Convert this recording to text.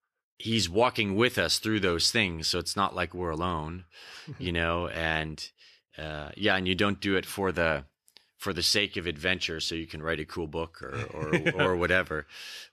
uh he's walking with us through those things so it's not like we're alone you know and uh yeah and you don't do it for the for the sake of adventure so you can write a cool book or or, or whatever